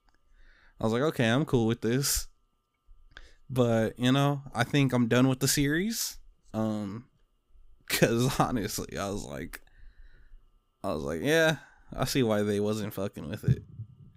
I was like okay I'm cool with this but you know I think I'm done with the series um cuz honestly I was like I was like yeah I see why they wasn't fucking with it